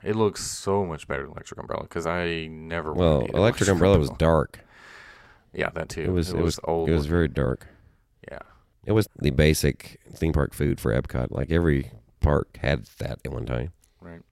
It looks so much better than Electric Umbrella because I never wanted to Well, Electric, electric umbrella, umbrella was dark. Yeah, that too. It was, it, it, was, was it was very dark. Yeah. It was the basic theme park food for Epcot. Like every park had that at one time. Right